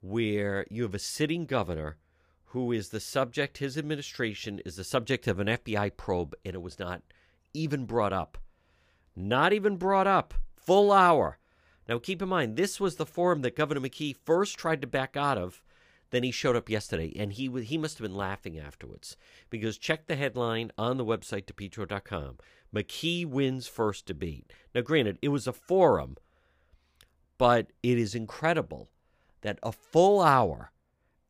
where you have a sitting governor who is the subject his administration is the subject of an fbi probe and it was not even brought up not even brought up full hour now keep in mind this was the forum that governor mckee first tried to back out of then he showed up yesterday and he he must have been laughing afterwards because check the headline on the website, petro.com. McKee wins first debate. Now, granted, it was a forum, but it is incredible that a full hour,